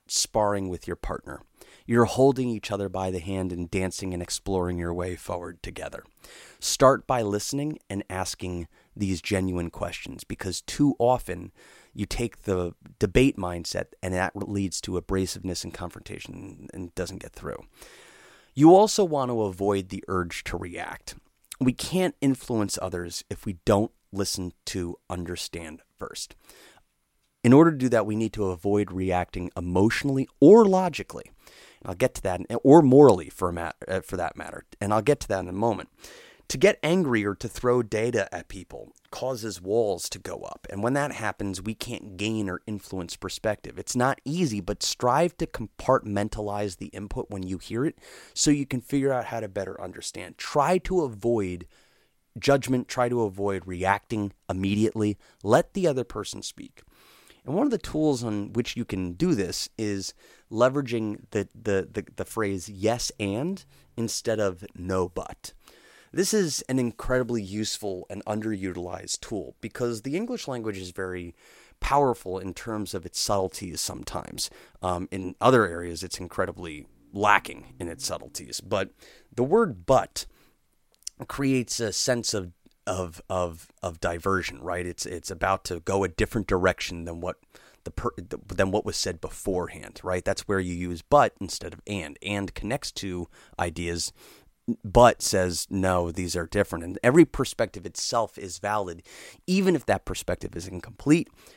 sparring with your partner. You're holding each other by the hand and dancing and exploring your way forward together. Start by listening and asking these genuine questions because too often you take the debate mindset and that leads to abrasiveness and confrontation and doesn't get through. You also want to avoid the urge to react. We can't influence others if we don't listen to understand first. In order to do that, we need to avoid reacting emotionally or logically. I'll get to that or morally for a matter, for that matter. and I'll get to that in a moment. To get angry or to throw data at people causes walls to go up. and when that happens, we can't gain or influence perspective. It's not easy, but strive to compartmentalize the input when you hear it so you can figure out how to better understand. Try to avoid judgment, try to avoid reacting immediately. Let the other person speak. And one of the tools on which you can do this is leveraging the, the the the phrase "yes and" instead of "no but." This is an incredibly useful and underutilized tool because the English language is very powerful in terms of its subtleties. Sometimes, um, in other areas, it's incredibly lacking in its subtleties. But the word "but" creates a sense of of of of diversion right it's it's about to go a different direction than what the, per, the than what was said beforehand right that's where you use but instead of and and connects to ideas but says no these are different and every perspective itself is valid even if that perspective is incomplete